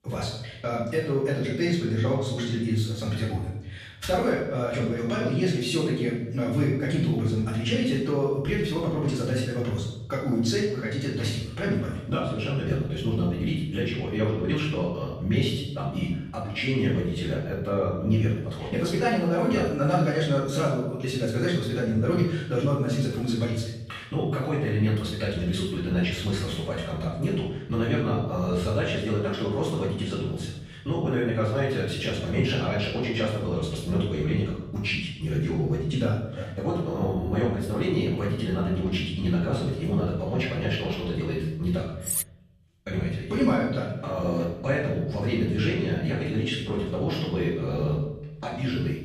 вас Эту, этот же тезис поддержал слушатель из санкт петербурга второе о чем говорил павел если все таки вы каким то образом отвечаете то прежде всего попробуйте задать себе вопрос какую цель вы хотите достигнуть правильно павел да совершенно верно то есть нужно определить для чего я уже говорил что месть там и Обучение водителя это неверный подход. Нет, воспитание на дороге. Да. Надо, конечно, сразу для себя сказать, что воспитание на дороге должно относиться к функции полиции. Ну, какой-то элемент воспитательный присутствует, иначе смысла вступать в контакт нету. Но, наверное, задача сделать так, чтобы просто водитель задумался. Ну, вы наверняка знаете, сейчас поменьше, а раньше очень часто было распространено такое явление как учить нерадивого водителя. Да. Да. Так вот в моем представлении водителя надо не учить и не наказывать, ему надо помочь понять, что он что-то делает не так. Понимаете идею? Понимаю, да. Поэтому во время движения я категорически против того, чтобы